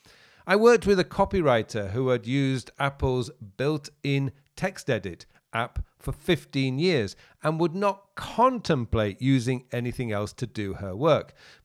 I worked with a copywriter who had used Apple's built in text edit app for 15 years and would not contemplate using anything else to do her work